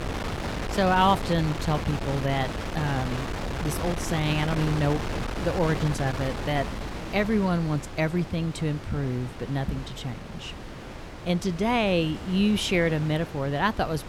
So, I often tell people that um, this old saying, I don't even know the origins of it, that everyone wants everything to improve, but nothing to change. And today you shared a metaphor that I thought was